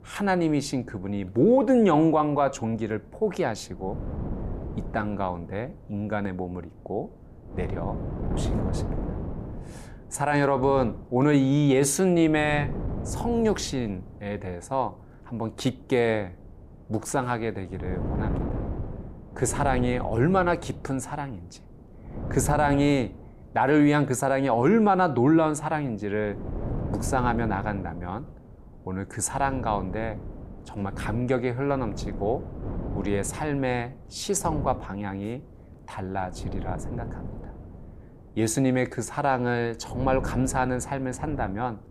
하나님이신 그분이 모든 영광과 존귀를 포기하시고 이땅 가운데 인간의 몸을 입고 내려오신 것입니다. 사랑 여러분, 오늘 이 예수님의 성육신에 대해서 한번 깊게 묵상하게 되기를 원합니다. 그 사랑이 얼마나 깊은 사랑인지, 그 사랑이, 나를 위한 그 사랑이 얼마나 놀라운 사랑인지를 묵상하며 나간다면 오늘 그 사랑 가운데 정말 감격이 흘러넘치고 우리의 삶의 시선과 방향이 달라지리라 생각합니다. 예수님의 그 사랑을 정말 감사하는 삶을 산다면